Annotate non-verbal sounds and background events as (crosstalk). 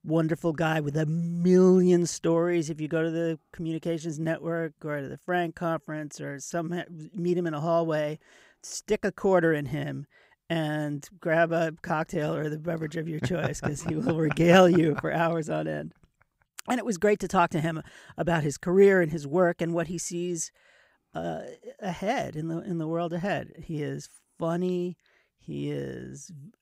Wonderful guy with a million stories. If you go to the communications network or to the Frank Conference or some meet him in a hallway, stick a quarter in him and grab a cocktail or the beverage of your choice because (laughs) he will regale you for hours on end. And it was great to talk to him about his career and his work and what he sees uh, ahead in the in the world ahead. He is funny. He is